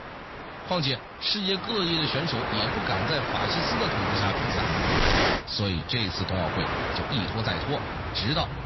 ？况且世界各地的选手也不敢在法西斯的统治下比赛。所以这次冬奥会就一拖再拖，直到